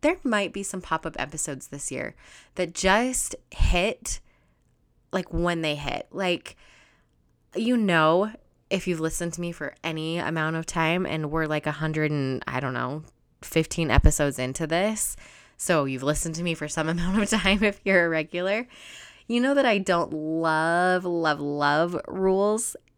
there might be some pop up episodes this year that just hit like when they hit. Like, you know, if you've listened to me for any amount of time and we're like a hundred and I don't know, 15 episodes into this. So, you've listened to me for some amount of time if you're a regular. You know that I don't love, love, love rules